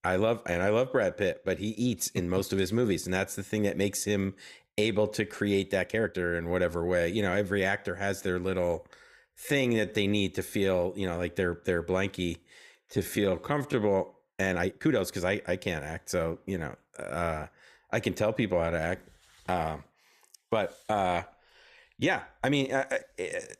i love and i love brad pitt but he eats in most of his movies and that's the thing that makes him able to create that character in whatever way you know every actor has their little thing that they need to feel you know like they're they're blanky to feel comfortable and I kudos because I, I can't act so you know, uh, I can tell people how to act. Um, but uh, yeah, I mean,